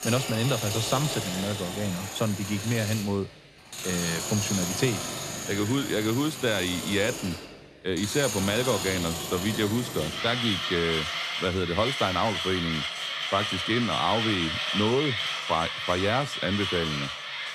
men også, man ændrer faktisk også sammensætningen af malkeorganer, sådan de gik mere hen mod øh, funktionalitet. Jeg kan, huske, jeg kan huske der i, i 18, øh, især på malkeorganer, så vidt jeg husker, der gik, øh, hvad hedder det, Holstein Avlsforeningen faktisk ind og afvede noget fra, fra jeres anbefalinger.